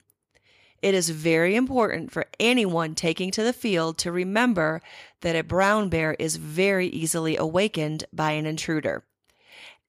It is very important for anyone taking to the field to remember that a brown bear is very easily awakened by an intruder.